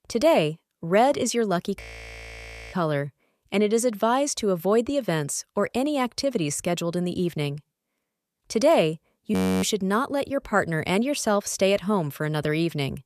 Today, red is your lucky color, and it is advised to avoid the events or any activities scheduled in the evening. Today, you should not let your partner and yourself stay at home for another evening.